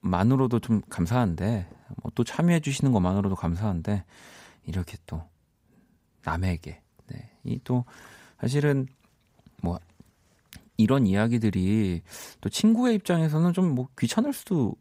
좀 감사한데, 뭐또 참여해주시는 것만으로도 감사한데, 이렇게 또, 남에게. 네. 이또 사실은, 뭐, 이런 이야기들이 또 친구의 입장에서는 좀뭐 귀찮을 수도